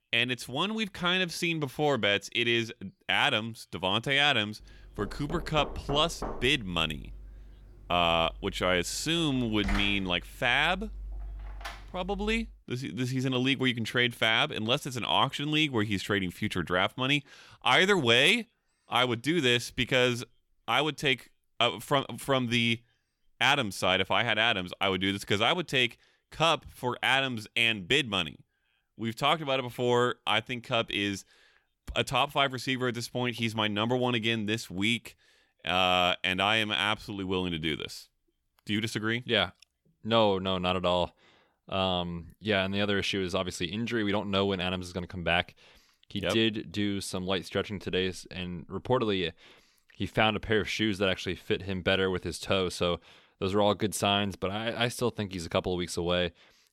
and it's one we've kind of seen before. Bets it is Adams, Devonte Adams, for Cooper Cup plus bid money, uh, which I assume would mean like Fab, probably. This, this he's in a league where you can trade Fab, unless it's an auction league where he's trading future draft money. Either way, I would do this because I would take uh, from from the. Adams side, if I had Adams, I would do this because I would take Cup for Adams and bid money. We've talked about it before. I think Cup is a top five receiver at this point. He's my number one again this week. Uh, and I am absolutely willing to do this. Do you disagree? Yeah. No, no, not at all. Um, yeah. And the other issue is obviously injury. We don't know when Adams is going to come back. He yep. did do some light stretching today. And reportedly, he found a pair of shoes that actually fit him better with his toe. So, those are all good signs, but I, I still think he's a couple of weeks away.